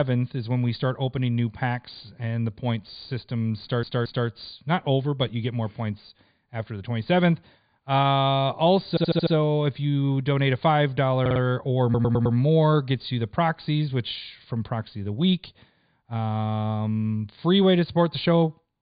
is when we start opening new packs and the points system starts not over, but you get more points after the 27th. Uh, also, if you donate a five dollar or more, gets you the proxies which from Proxy of the Week. Um, free way to support the show,